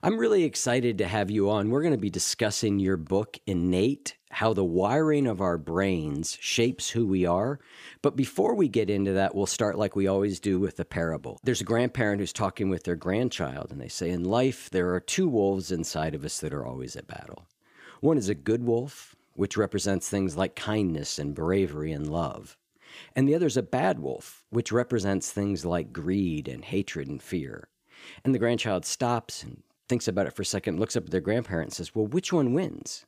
I'm really excited to have you on. We're going to be discussing your book, Innate How the Wiring of Our Brains Shapes Who We Are. But before we get into that, we'll start like we always do with a the parable. There's a grandparent who's talking with their grandchild, and they say, In life, there are two wolves inside of us that are always at battle. One is a good wolf, which represents things like kindness and bravery and love. And the other is a bad wolf, which represents things like greed and hatred and fear. And the grandchild stops and thinks about it for a second, looks up at their grandparent and says, Well, which one wins?